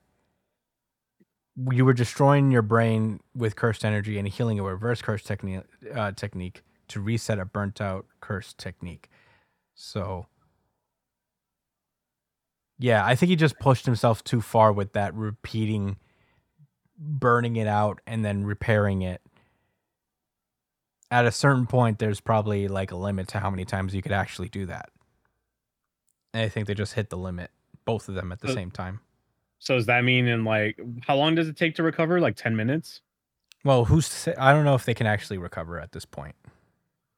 you were destroying your brain with cursed energy and healing a reverse curse techni- uh, technique to reset a burnt out cursed technique so, yeah, I think he just pushed himself too far with that repeating, burning it out and then repairing it. At a certain point, there's probably like a limit to how many times you could actually do that. And I think they just hit the limit, both of them at the so, same time. So, does that mean in like how long does it take to recover? Like 10 minutes? Well, who's say, I don't know if they can actually recover at this point